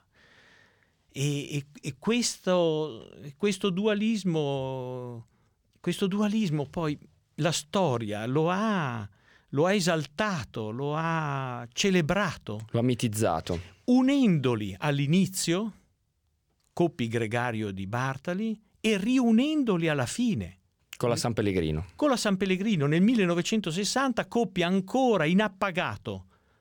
e, e, e questo, questo dualismo questo dualismo poi la storia lo ha, lo ha esaltato lo ha celebrato lo ha mitizzato unendoli all'inizio Coppi Gregario di Bartali e riunendoli alla fine con e, la San Pellegrino con la San Pellegrino nel 1960 Coppi ancora inappagato